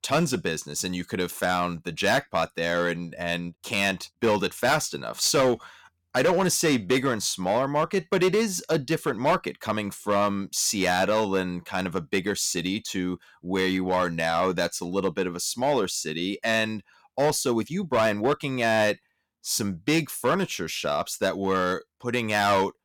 tons of business and you could have found the jackpot there and and can't build it fast enough. So I don't want to say bigger and smaller market, but it is a different market coming from Seattle and kind of a bigger city to where you are now. That's a little bit of a smaller city. And also with you, Brian, working at some big furniture shops that were putting out